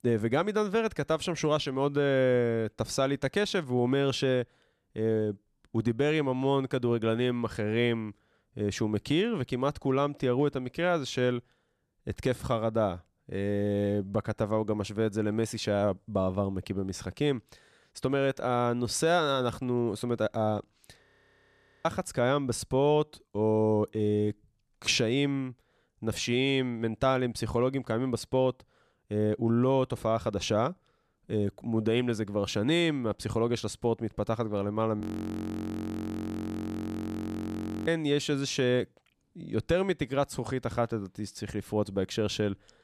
וגם עידן ורד כתב שם שורה שמאוד אה, תפסה לי את הקשב, והוא אומר שהוא אה, דיבר עם המון כדורגלנים אחרים אה, שהוא מכיר, וכמעט כולם תיארו את המקרה הזה של התקף חרדה. אה, בכתבה הוא גם משווה את זה למסי, שהיה בעבר מקיא במשחקים. זאת אומרת, הנושא אנחנו, זאת אומרת, לחץ קיים בספורט, או אה, קשיים נפשיים, מנטליים, פסיכולוגיים קיימים בספורט, Uh, הוא לא תופעה חדשה, uh, מודעים לזה כבר שנים, הפסיכולוגיה של הספורט מתפתחת כבר למעלה כן יש איזה שיותר מתקרת זכוכית אחת לדעתי צריך לפרוץ בהקשר של